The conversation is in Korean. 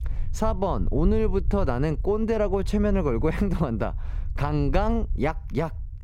4번, 오늘부터 나는 꼰대라고 체면을 걸고 행동한다. 강강, 약, 약.